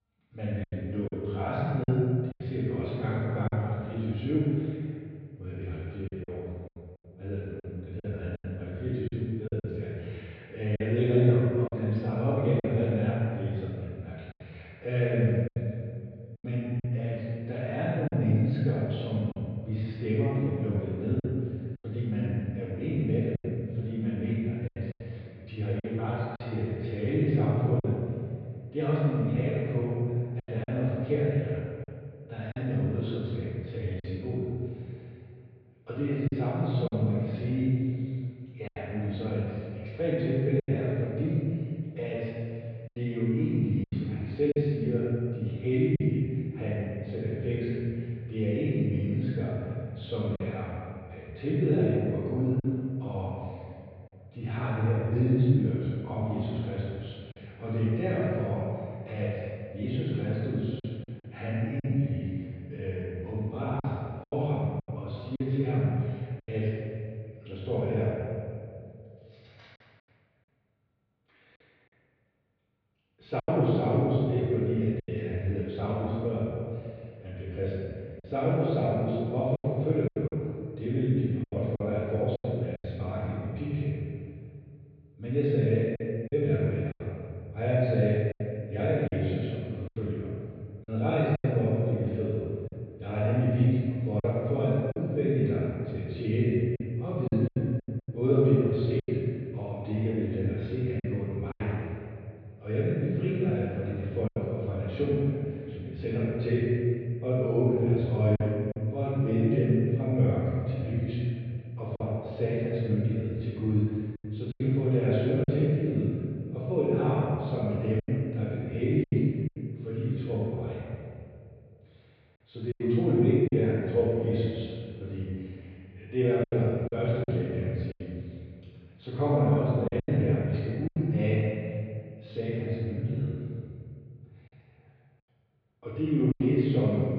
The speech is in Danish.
man vil lukke pressen ned. Det ser vi også gang på gang med Radio 24-7. Nu hedder det Radio 4... Jo, hvad hedder den nu? det nu? Den hedder noget andet. Radio 24-7, det hedder den. Jeg. jeg ved ikke rigtigt, om den starter op igen, eller hvad den er. Det er sådan lidt mærkeligt. Men at der er nogle mennesker, som vi stemmer bliver lukket ned, fordi man er uenig med dem, fordi man mener, at de har ikke ret til at tale i samfundet det er også en indikator på, at der er noget forkert her. Der er noget, som skal tales imod. Og det er det samme, som man kan sige, ja, nu er det så et ekstremt tilfælde her, fordi at det er jo egentlig, som han selv siger, de hellige, han sætter i fængsel. Det er egentlig mennesker, som er tilbeder af Jehova Gud, og de har det her vidnesbyrd om Jesus Kristus. Og det er derfor, at Jesus Kristus, han egentlig øh, åbenbarer sig for ham og siger til ham, at der står her, Saulus, Saulus, og det er fordi, at det, han hedder jo Saulus før jo, han bliver kristen. Saulus, Saulus, hvorfor forfølger du mig? Det vil blive hårdt for der at fortsætte med at sparke imod pikken. Men jeg sagde, hvem er du herre? Og herren sagde, jeg er Jesus, som du forfølger. Men rejs dig nu op på dine fødder. Jeg har nemlig vist mig for dig, for at udvælge dig til at tjene og vidne, både om det, du har set, og om det, jeg vil lade dig se angående mig. Og jeg vil befri dig fra dette folk og fra nationerne, som jeg sender dig til, for at åbne deres øjne, for at vende dem fra mørke til lys, og fra satans myndighed til Gud, så de kan få deres sønner tilgivet og få en arv, som med dem, der er blevet helliget, fordi de tror på mig. Så det er utrolig vigtigt her, at vi tror på Jesus, fordi det er i hvert fald første billet, kan man sige. Så kommer der også noget andet her. Vi skal ud af satans myndighed. Og det er jo det, som